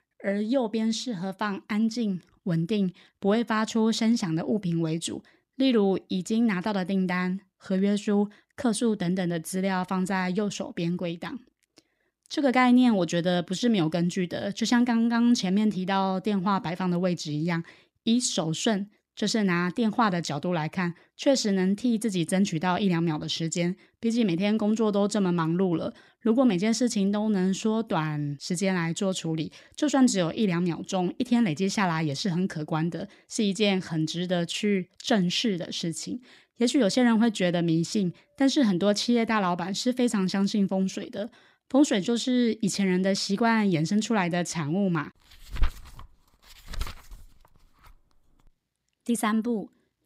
而右边适合放安静、稳定、不会发出声响的物品为主，例如已经拿到的订单、合约书、客数等等的资料放在右手边归档。这个概念我觉得不是没有根据的，就像刚刚前面提到电话摆放的位置一样，以手顺。就是拿电话的角度来看，确实能替自己争取到一两秒的时间。毕竟每天工作都这么忙碌了，如果每件事情都能缩短时间来做处理，就算只有一两秒钟，一天累积下来也是很可观的，是一件很值得去正视的事情。也许有些人会觉得迷信，但是很多企业大老板是非常相信风水的。风水就是以前人的习惯衍生出来的产物嘛。第三步